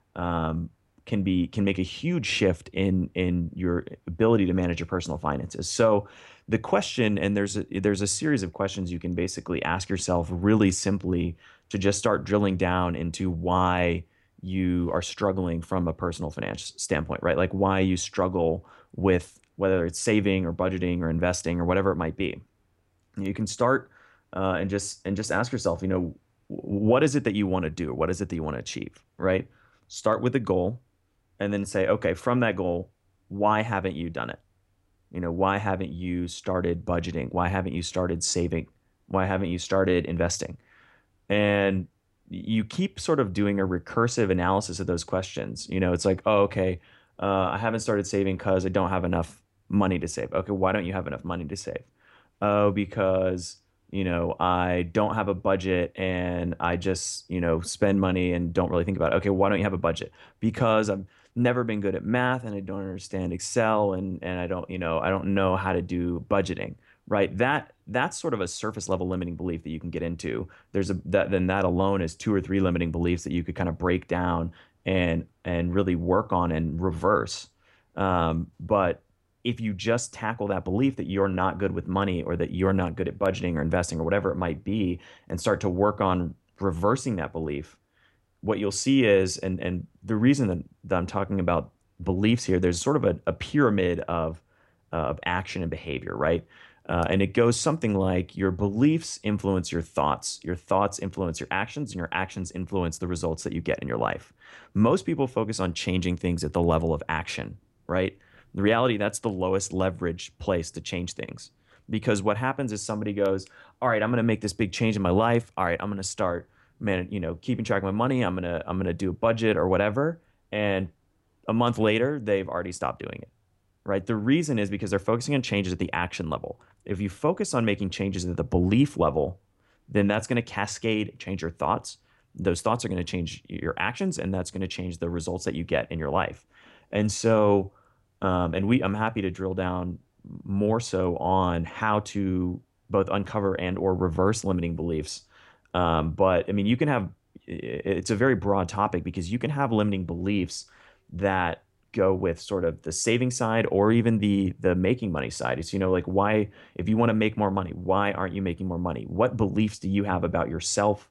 um, can be can make a huge shift in in your ability to manage your personal finances So the question and there's a, there's a series of questions you can basically ask yourself really simply to just start drilling down into why you are struggling from a personal finance standpoint right like why you struggle with whether it's saving or budgeting or investing or whatever it might be you can start, uh, and just and just ask yourself, you know, what is it that you want to do? What is it that you want to achieve? Right? Start with the goal, and then say, okay, from that goal, why haven't you done it? You know, why haven't you started budgeting? Why haven't you started saving? Why haven't you started investing? And you keep sort of doing a recursive analysis of those questions. You know, it's like, oh, okay, uh, I haven't started saving because I don't have enough money to save. Okay, why don't you have enough money to save? Oh, uh, because you know, I don't have a budget, and I just you know spend money and don't really think about it. Okay, why don't you have a budget? Because I've never been good at math, and I don't understand Excel, and and I don't you know I don't know how to do budgeting. Right? That that's sort of a surface level limiting belief that you can get into. There's a that then that alone is two or three limiting beliefs that you could kind of break down and and really work on and reverse. Um, but. If you just tackle that belief that you're not good with money, or that you're not good at budgeting or investing or whatever it might be, and start to work on reversing that belief, what you'll see is, and and the reason that, that I'm talking about beliefs here, there's sort of a, a pyramid of uh, of action and behavior, right? Uh, and it goes something like your beliefs influence your thoughts, your thoughts influence your actions, and your actions influence the results that you get in your life. Most people focus on changing things at the level of action, right? the reality that's the lowest leverage place to change things because what happens is somebody goes all right i'm going to make this big change in my life all right i'm going to start man you know keeping track of my money i'm going to i'm going to do a budget or whatever and a month later they've already stopped doing it right the reason is because they're focusing on changes at the action level if you focus on making changes at the belief level then that's going to cascade change your thoughts those thoughts are going to change your actions and that's going to change the results that you get in your life and so um, and we, I'm happy to drill down more so on how to both uncover and or reverse limiting beliefs. Um, but I mean, you can have, it's a very broad topic because you can have limiting beliefs that go with sort of the saving side or even the, the making money side. It's, you know, like why, if you want to make more money, why aren't you making more money? What beliefs do you have about yourself,